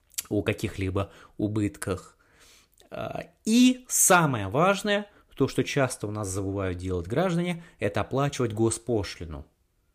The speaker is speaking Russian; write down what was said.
о каких-либо убытках. А, и самое важное, то, что часто у нас забывают делать граждане, это оплачивать госпошлину.